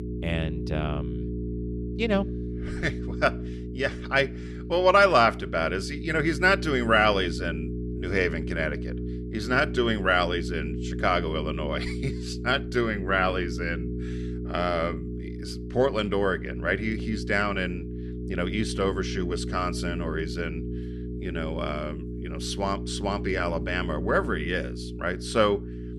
And, um, you know, well, yeah, I, well, what I laughed about is, you know, he's not doing rallies and, in- New Haven, Connecticut. He's not doing rallies in Chicago, Illinois. He's not doing rallies in um, Portland, Oregon. Right? He, he's down in you know East Overshoe, Wisconsin, or he's in you know um, you know swamp swampy Alabama, wherever he is. Right? So